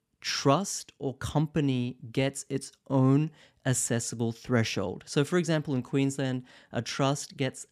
Trust or company gets its own accessible threshold. So, for example, in Queensland, a trust gets